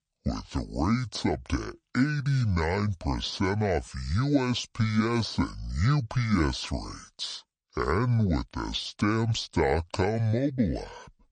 With rates up to 89% off USPS and UPS rates. And with the Stamps.com mobile app,